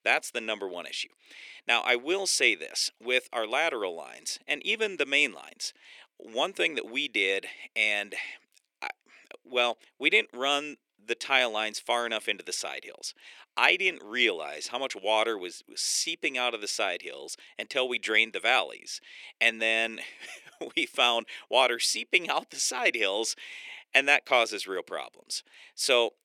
That's the number one issue. Now, I will say this. With our lateral lines and even the main lines, one thing that we did, and I, well, we didn't run the tile lines far enough into the side hills. I didn't realize how much water was seeping out of the side hills until we drained the valleys. And then we found water seeping out the side hills, and that causes real problems. So,